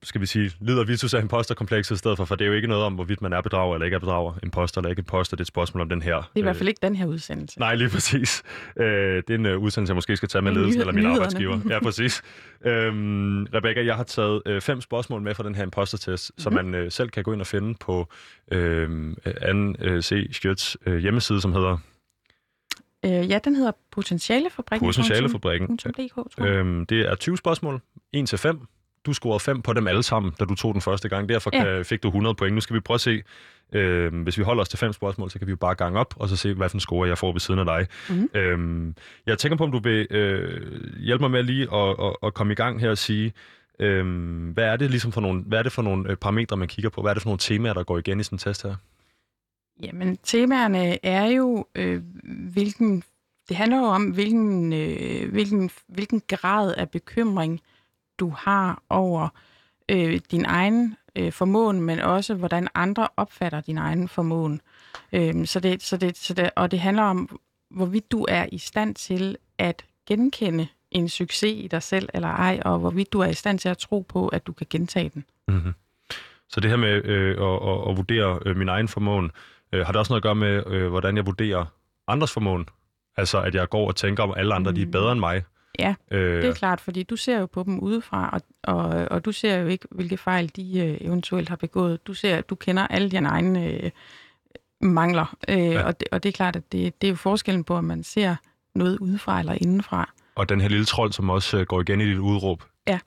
skal vi sige, lyder visus af imposterkomplekset i stedet for? For det er jo ikke noget om, hvorvidt man er bedrager eller ikke er bedrager. Imposter eller ikke imposter, det er et spørgsmål om den her. Det er æh, i hvert fald ikke den her udsendelse. Nej, lige præcis. Æh, det er en, uh, udsendelse, jeg måske skal tage med ja, ledelsen lyder, eller min arbejdsgiver. Ja, præcis. Øhm, Rebecca, jeg har taget øh, fem spørgsmål med fra den her impostertest, som mm-hmm. man øh, selv kan gå ind og finde på øh, anden øh, C. Schirtz' øh, hjemmeside, som hedder... Øh, ja, den hedder Potentialefabrikken. Potentialefabrikken. Potentiale-fabrikken. Ja. Ja. Det er 20 spørgsmål, 1-5. Du scorede fem på dem alle sammen, da du tog den første gang. Derfor yeah. fik du 100 point. Nu skal vi prøve at se, øh, hvis vi holder os til fem spørgsmål, så kan vi jo bare gange op og så se, hvad hvilken score jeg får ved siden af dig. Mm-hmm. Øh, jeg tænker på, om du vil øh, hjælpe mig med lige at, at, at komme i gang her og sige, øh, hvad, er det ligesom for nogle, hvad er det for nogle parametre, man kigger på? Hvad er det for nogle temaer, der går igen i sådan en test her? Jamen, temaerne er jo, øh, hvilken det handler jo om, hvilken, øh, hvilken, hvilken grad af bekymring, du har over øh, din egen øh, formåen, men også hvordan andre opfatter din egen formåen. Øhm, så det så det så det og det handler om, hvorvidt du er i stand til at genkende en succes i dig selv eller ej, og hvorvidt du er i stand til at tro på, at du kan gentage den. Mm-hmm. Så det her med øh, at, at, at vurdere øh, min egen formåen, øh, har det også noget at gøre med, øh, hvordan jeg vurderer andres formåen? Altså at jeg går og tænker om, alle andre mm. de er bedre end mig. Ja, øh, det er ja. klart, fordi du ser jo på dem udefra, og, og, og du ser jo ikke, hvilke fejl de øh, eventuelt har begået. Du ser, du kender alle dine egne øh, mangler, øh, ja. og, de, og det er klart, at det, det er jo forskellen på, at man ser noget udefra eller indenfra. Og den her lille trold, som også går igen i dit udråb, ja.